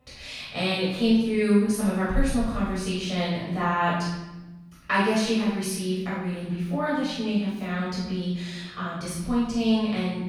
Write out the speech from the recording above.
And it came through some of our personal conversation that I guess she had received a reading before that she may have found to be um, disappointing and